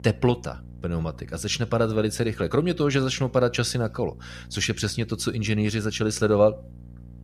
teplota pneumatik a začne padat velice rychle. Kromě toho, že začnou padat časy na kolo, což je přesně to, co inženýři začali sledovat